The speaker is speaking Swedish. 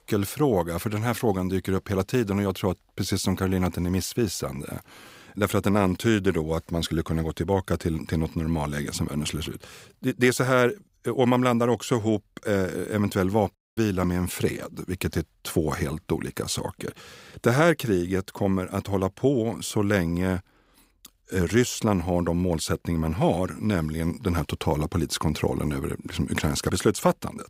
för Den här frågan dyker upp hela tiden och jag tror att, precis som Karolina, att den är missvisande. Därför att den antyder då att man skulle kunna gå tillbaka till, till något normalläge som världen ut. Det, det är så här, och man blandar också ihop eventuell vapenvila med en fred. Vilket är två helt olika saker. Det här kriget kommer att hålla på så länge Ryssland har de målsättningar man har. Nämligen den här totala politisk kontrollen över det liksom, ukrainska